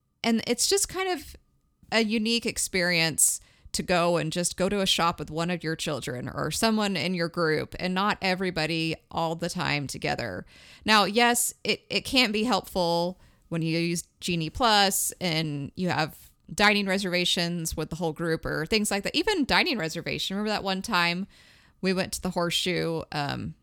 and it's just kind of a unique experience to go and just go to a shop with one of your children or someone in your group, and not everybody all the time together. Now, yes, it it can be helpful when you use Genie Plus and you have dining reservations with the whole group or things like that. Even dining reservation. Remember that one time we went to the horseshoe? Um,